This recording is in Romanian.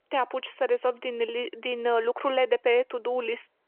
te apuci să rezolvi din, din lucrurile de pe to-do